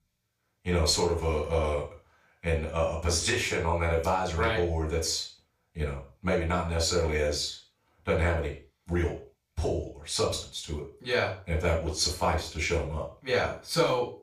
you know sort of a a, a position on that advisory right. board that's you know maybe not necessarily as doesn't have any real pull or substance to it yeah and if that would suffice to shut them up yeah so